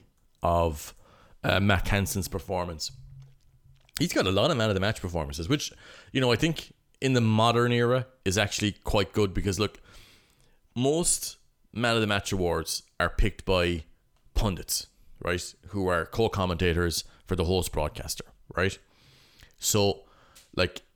of uh, Matt Hansen's performance. He's got a lot of Man of the Match performances, which, you know, I think in the modern era is actually quite good because, look, most Man of the Match awards are picked by pundits, right? Who are co commentators for the host broadcaster, right? So, like,